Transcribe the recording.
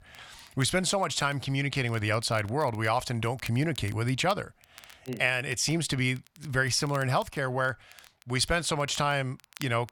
We spend so much time communicating with the outside world. We often don't communicate with each other. And it seems to be very similar in healthcare where we spend so much time you know,